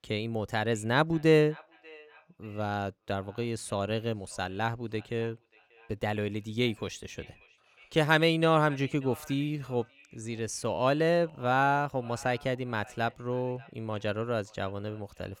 که این معترض نبوده و در واقع یه سارق مسلح بوده که به دلایل دیگه ای کشته شده که همه اینا همجا که گفتی خب زیر سواله و خب ما سعی کردیم مطلب رو این ماجرا رو از جوانب مختلف